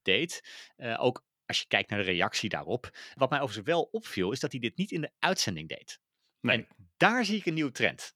deed. Uh, ook als je kijkt naar de reactie daarop. Wat mij overigens wel opviel, is dat hij dit niet in de uitzending deed. Nee. En daar zie ik een nieuwe trend.